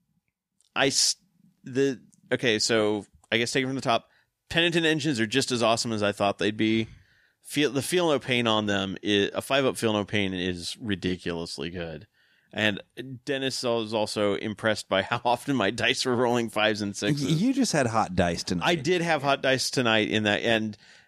I the okay, so I guess taking it from the top, Penitent engines are just as awesome as I thought they'd be. Feel the feel no pain on them is a five up feel no pain is ridiculously good. And Dennis is also impressed by how often my dice were rolling fives and sixes. You just had hot dice tonight. I did have hot dice tonight in that And,